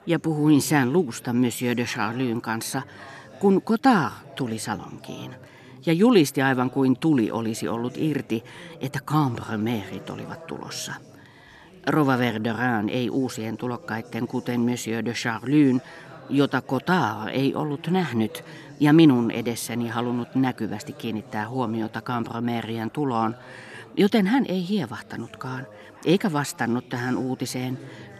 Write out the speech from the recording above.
ja puhuin sään luusta Monsieur de Charluyn kanssa, kun kotaa tuli salonkiin, ja julisti aivan kuin tuli olisi ollut irti, että Cambremerit olivat tulossa. Rova Verderään ei uusien tulokkaiden, kuten Monsieur de Charluyn jota kotaa ei ollut nähnyt ja minun edessäni halunnut näkyvästi kiinnittää huomiota Cambromerian tuloon, joten hän ei hievahtanutkaan, eikä vastannut tähän uutiseen.